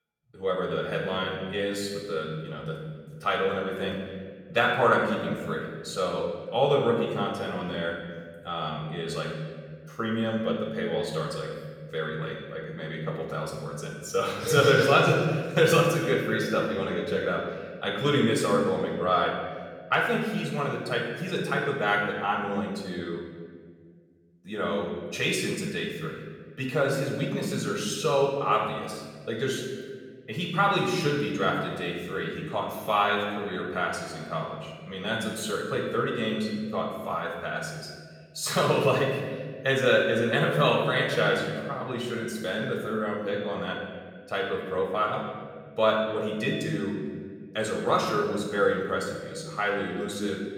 whoever the headline is with the, you know, the the title and everything, that part I'm keeping free. So all the rookie content on there um, is like premium, but the paywall starts like very late, like maybe a couple thousand words in. So so there's lots of there's lots of good free stuff if you want to go check it out, including this article on McBride i think he's one of the type he's a type of back that i'm willing to you know chase into day three because his weaknesses are so obvious like there's he probably should be drafted day three he caught five career passes in college i mean that's absurd he played 30 games he caught five passes so like as a as an nfl franchise you probably shouldn't spend a third round pick on that type of profile but what he did do as a rusher, was very impressive. He was highly elusive.